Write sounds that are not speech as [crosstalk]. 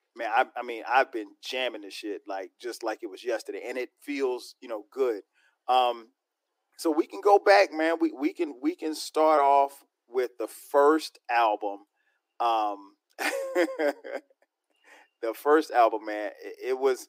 man I, I mean i've been jamming the shit like just like it was yesterday and it feels you know good um so we can go back man we, we can we can start off with the first album um [laughs] the first album man it, it was